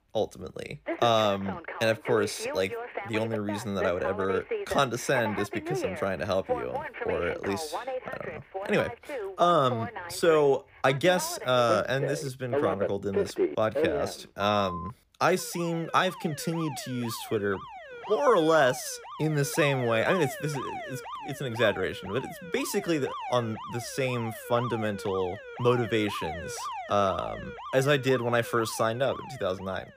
ultimately. Um, and of course, like. The only reason that I would ever condescend is because I'm trying to help you, or at least I don't know. Anyway, um, so I guess, uh, and this has been chronicled in this podcast, um, I seem I've continued to use Twitter more or less in the same way. I mean, it's this is, it's, it's an exaggeration, but it's basically the, on the same fundamental motivations um, as I did when I first signed up in